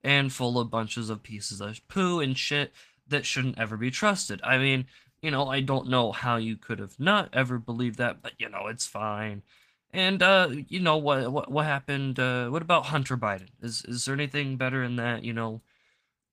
and full of bunches of pieces of poo and shit that shouldn't ever be trusted i mean you know i don't know how you could have not ever believed that but you know it's fine and uh you know what, what what happened uh what about hunter biden is is there anything better in that you know